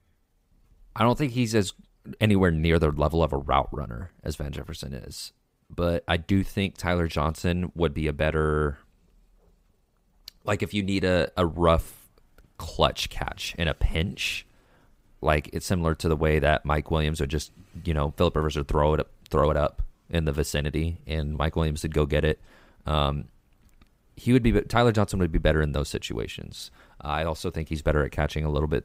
I don't think he's as anywhere near the level of a route runner as Van Jefferson is, but I do think Tyler Johnson would be a better, like, if you need a a rough clutch catch in a pinch, like it's similar to the way that Mike Williams or just you know Philip Rivers would throw it up, throw it up. In the vicinity, and Mike Williams would go get it. Um, he would be Tyler Johnson would be better in those situations. I also think he's better at catching a little bit